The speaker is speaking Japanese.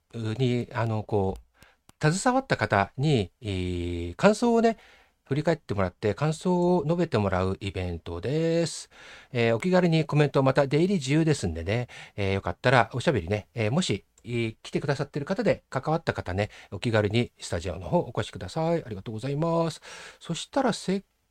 に、あの、こう、携わっっった方に感感想想ををね振り返てててもらって感想を述べてもらら述べうイベントです、えー、お気軽にコメントまた出入り自由ですんでね、えー、よかったらおしゃべりね、えー、もしいい来てくださってる方で関わった方ねお気軽にスタジオの方お越しくださいありがとうございますそしたらせ